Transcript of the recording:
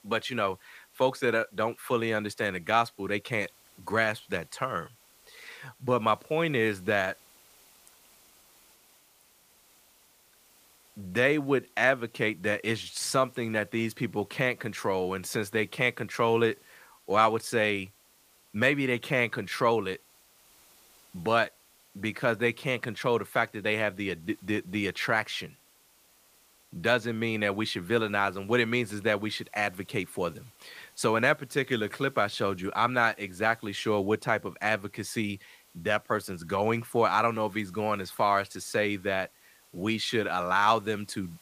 but you know folks that don't fully understand the gospel they can't grasp that term but my point is that they would advocate that it's something that these people can't control and since they can't control it or well, i would say maybe they can't control it but because they can't control the fact that they have the, the the attraction doesn't mean that we should villainize them what it means is that we should advocate for them so in that particular clip i showed you i'm not exactly sure what type of advocacy that person's going for i don't know if he's going as far as to say that we should allow them to